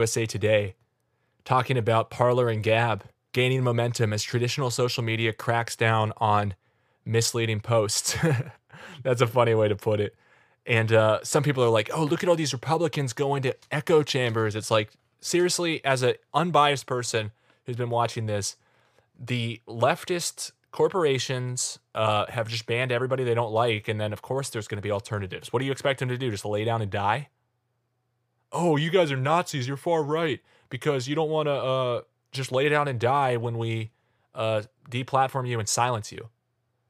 Today, talking about Parler and Gab gaining momentum as traditional social media cracks down on misleading posts. That's a funny way to put it. And uh, some people are like, "Oh, look at all these Republicans going to echo chambers." It's like, seriously, as an unbiased person who's been watching this, the leftists. Corporations uh, have just banned everybody they don't like, and then of course there's going to be alternatives. What do you expect them to do? Just lay down and die? Oh, you guys are Nazis. You're far right because you don't want to uh, just lay down and die when we uh, deplatform you and silence you.